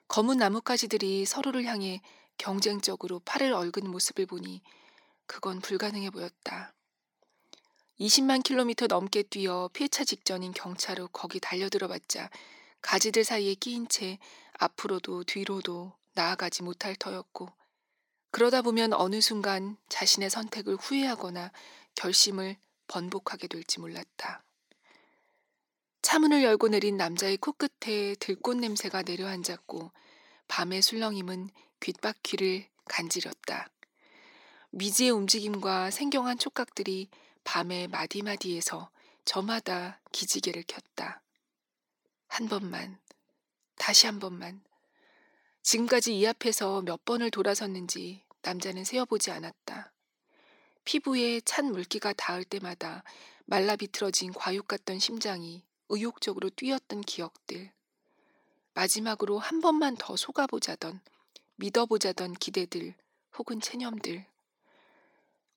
검은 나뭇가지들이 서로를 향해 경쟁적으로 팔을 얽은 모습을 보니 그건 불가능해 보였다. 20만 킬로미터 넘게 뛰어 피해차 직전인 경차로 거기 달려들어봤자 가지들 사이에 끼인 채 앞으로도 뒤로도 나아가지 못할 터였고 그러다 보면 어느 순간 자신의 선택을 후회하거나 결심을 번복하게 될지 몰랐다. 차문을 열고 내린 남자의 코끝에 들꽃 냄새가 내려앉았고 밤의 술렁임은 귓바퀴를 간지렸다. 미지의 움직임과 생경한 촉각들이 밤의 마디마디에서 저마다 기지개를 켰다. 한 번만, 다시 한 번만. 지금까지 이 앞에서 몇 번을 돌아섰는지 남자는 세어보지 않았다. 피부에 찬 물기가 닿을 때마다 말라비틀어진 과육 같던 심장이 의욕적으로 뛰었던 기억들. 마지막으로 한 번만 더 속아보자던 믿어보자던 기대들 혹은 체념들.